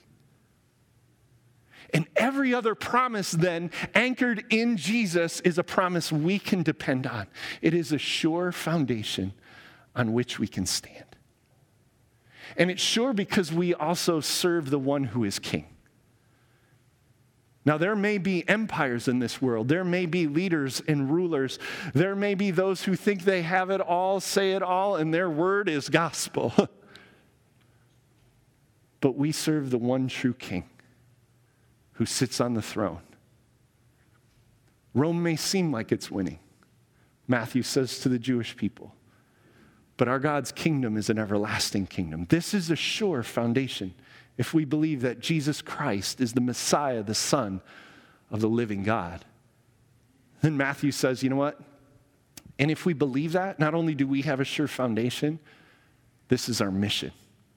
And every other promise, then, anchored in Jesus, is a promise we can depend on. It is a sure foundation on which we can stand. And it's sure because we also serve the one who is king. Now, there may be empires in this world. There may be leaders and rulers. There may be those who think they have it all, say it all, and their word is gospel. but we serve the one true king who sits on the throne. Rome may seem like it's winning. Matthew says to the Jewish people. But our God's kingdom is an everlasting kingdom. This is a sure foundation if we believe that Jesus Christ is the Messiah, the Son of the Living God. Then Matthew says, "You know what? And if we believe that, not only do we have a sure foundation, this is our mission.